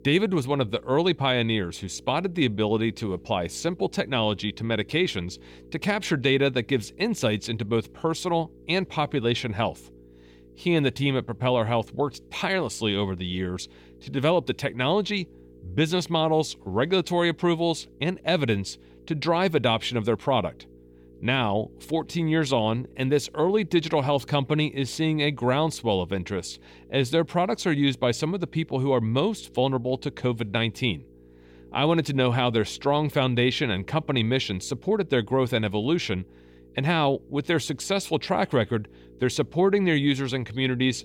David was one of the early pioneers who spotted the ability to apply simple technology to medications to capture data that gives insights into both personal and population health. He and the team at Propeller Health worked tirelessly over the years to develop the technology, business models, regulatory approvals, and evidence to drive adoption of their product. Now, 14 years on, and this early digital health company is seeing a groundswell of interest as their products are used by some of the people who are most vulnerable to COVID 19. I wanted to know how their strong foundation and company mission supported their growth and evolution, and how, with their successful track record, they're supporting their users and communities